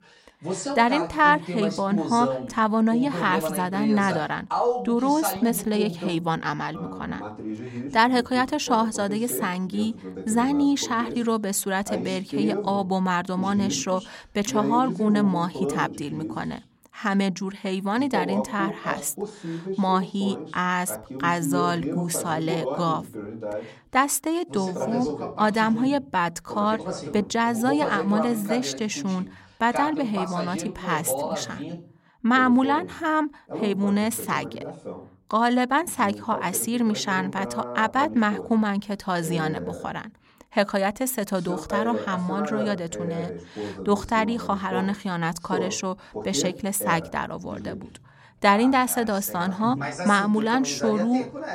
در این طرح حیوانها توانایی حرف زدن ندارند درست مثل یک حیوان عمل میکنند در حکایت شاهزاده سنگی زنی شهری رو به صورت برکه آب و مردمانش رو به چهار گونه ماهی تبدیل میکنه همه جور حیوانی در این طرح هست ماهی اسب غزال گوساله گاو دسته دوم آدمهای بدکار به جزای اعمال زشتشون بدل به حیواناتی پست میشن. معمولا هم حیوان سگه. غالبا سگ ها اسیر میشن و تا ابد محکومن که تازیانه بخورن. حکایت سه تا دختر و حمال رو یادتونه دختری خواهران خیانتکارش رو به شکل سگ در آورده بود در این دسته داستان ها معمولا شروع